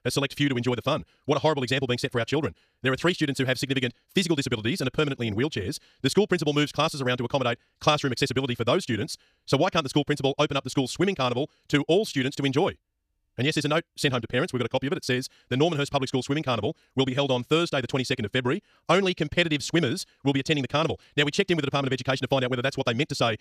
a select few to enjoy the fun? What a horrible example being set for our children. There are three students who have significant physical disabilities and are permanently in wheelchairs. The school principal moves classes around to accommodate classroom accessibility for those students. So, why can't the school principal open up the school swimming carnival to all students to enjoy? And yes, there's a note sent home to parents. We've got a copy of it. It says the Normanhurst Public School Swimming Carnival will be held on Thursday, the 22nd of February. Only competitive swimmers. Will be attending the carnival. Now, we checked in with the Department of Education to find out whether that's what they meant to say